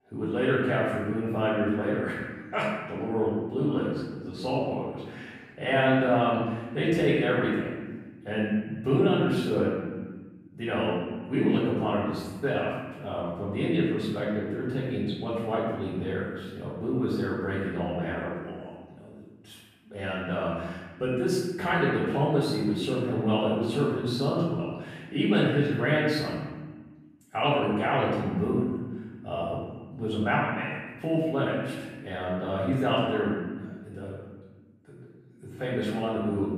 who would later capture boone five years later, the Laurel blue licks, the sawboilers. and um, they take everything. and boone understood, you know, we would look upon it as theft uh, from the indian perspective. they're taking what's rightfully theirs. you know, boone was there breaking all manner of law, you know, and. Uh, but this kind of diplomacy would serve him well. it would serve his sons well. even his grandson, albert gallatin boone. Uh, was a mountain man, full-fledged. And uh, he's out there in the, the, the famous rendezvous of